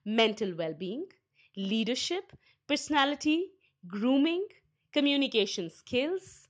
mental well being, leadership, personality, grooming, communication skills,